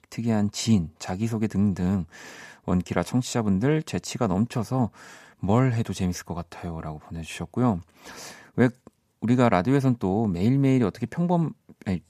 특이한 지인, 자기 소개 등등 원키라 청취자분들 재치가 넘쳐서 뭘 해도 재밌을 것 같아요.라고 보내주셨고요. 왜 우리가 라디오에선 또 매일 매일이 어떻게 평범, 아니,